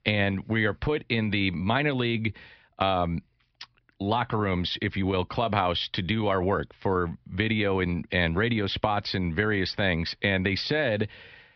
and we are put in the minor league um, Locker rooms, if you will, clubhouse to do our work for video and, and radio spots and various things. And they said,